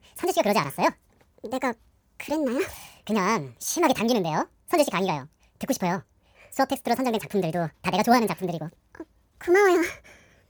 선재 씨가 그러지 않았어요? 내가, 그랬나요? 그냥, 심하게 당기는데요. 선재 씨 강의가요. 듣고 싶어요. 수업 텍스트로 선정된 작품들도 다 내가 좋아하는 작품들이고. 어, 고마워요.